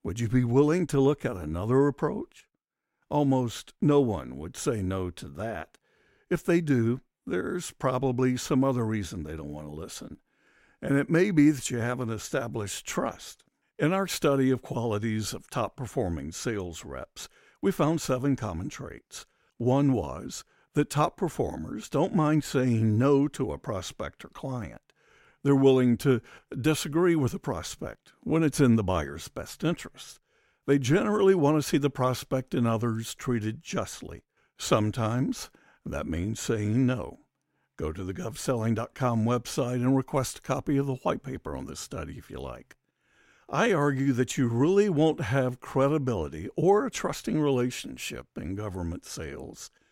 would you be willing to look at another approach? Almost no one would say no to that. If they do, there's probably some other reason they don't want to listen. And it may be that you haven't established trust. In our study of qualities of top performing sales reps, we found seven common traits. One was that top performers don't mind saying no to a prospect or client. They're willing to disagree with a prospect when it's in the buyer's best interest. They generally want to see the prospect and others treated justly. Sometimes that means saying no. Go to the govselling.com website and request a copy of the white paper on this study if you like. I argue that you really won't have credibility or a trusting relationship in government sales